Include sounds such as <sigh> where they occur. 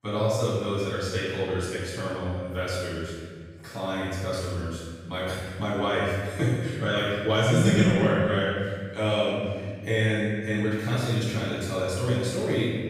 but also those that are stakeholders, external investors, clients, customers, my my wife, right? Like why is this thing <laughs> going to work, right? um and and we're constantly just trying to tell that story and the story